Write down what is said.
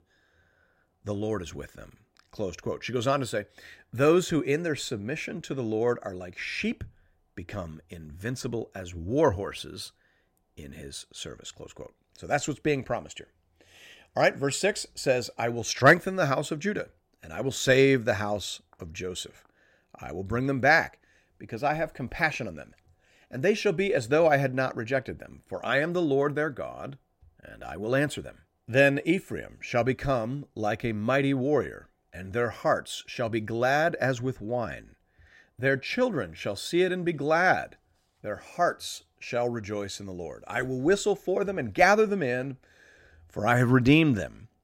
the lord is with them closed quote she goes on to say those who in their submission to the lord are like sheep become invincible as war horses in his service close quote so that's what's being promised here all right verse six says i will strengthen the house of judah and i will save the house of joseph i will bring them back because i have compassion on them and they shall be as though i had not rejected them for i am the lord their god and i will answer them then ephraim shall become like a mighty warrior and their hearts shall be glad as with wine. Their children shall see it and be glad. Their hearts shall rejoice in the Lord. I will whistle for them and gather them in, for I have redeemed them,